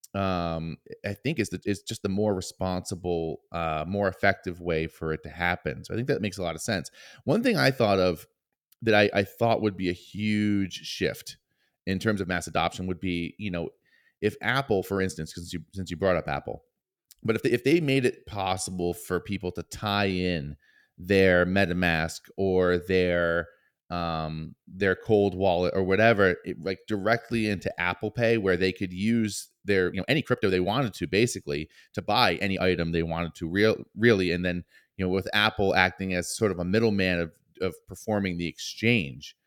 um i think is the is just the more responsible uh more effective way for it to happen so i think that makes a lot of sense one thing i thought of that i i thought would be a huge shift in terms of mass adoption would be you know if apple for instance since you, since you brought up apple but if they, if they made it possible for people to tie in their metamask or their um their cold wallet or whatever it, like directly into apple pay where they could use their you know any crypto they wanted to basically to buy any item they wanted to real really and then you know with apple acting as sort of a middleman of, of performing the exchange